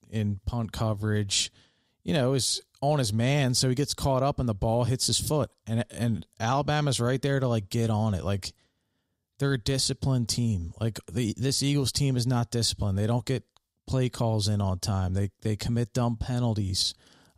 in punt coverage you know is on his man so he gets caught up and the ball hits his foot and and Alabama's right there to like get on it like they're a disciplined team like the this Eagles team is not disciplined they don't get play calls in on time they they commit dumb penalties